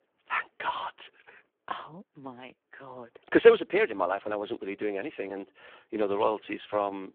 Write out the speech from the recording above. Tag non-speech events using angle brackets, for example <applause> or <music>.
Thank God! Oh my God! Because <laughs> there was a period in my life when I wasn't really doing anything, and you know the royalties from